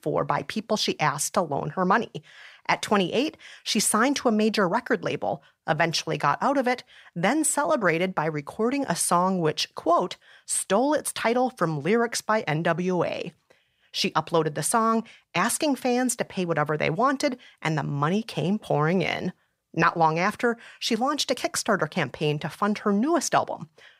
for by people she asked to loan her money. At 28, she signed to a major record label, eventually got out of it, then celebrated by recording a song which, quote, stole its title from lyrics by NWA. She uploaded the song, asking fans to pay whatever they wanted, and the money came pouring in. Not long after, she launched a Kickstarter campaign to fund her newest album.